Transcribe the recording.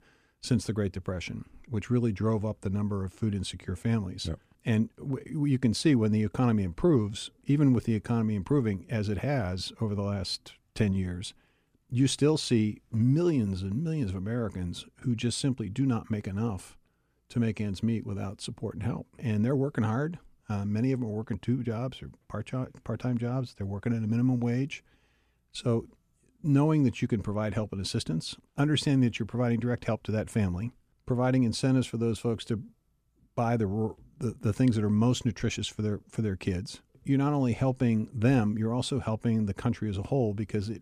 since the great depression which really drove up the number of food insecure families yep. and w- you can see when the economy improves even with the economy improving as it has over the last 10 years you still see millions and millions of americans who just simply do not make enough to make ends meet without support and help, and they're working hard. Uh, many of them are working two jobs or part jo- part-time jobs. They're working at a minimum wage. So, knowing that you can provide help and assistance, understanding that you're providing direct help to that family, providing incentives for those folks to buy the the, the things that are most nutritious for their for their kids. You're not only helping them; you're also helping the country as a whole because it,